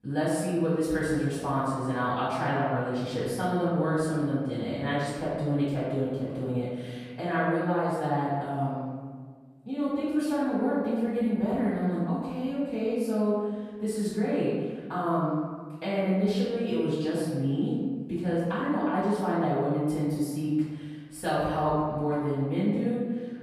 Let's see what this person's response is and I'll I'll try that on relationships. Some of them worked, some of them didn't. And I just kept doing it, kept doing it, kept doing it. And I realized that um, you know, things were starting to work, things were getting better. And I'm like, okay, okay, so this is great. Um, and initially it was just me because I don't know. I just find that women tend to seek self-help more than men do.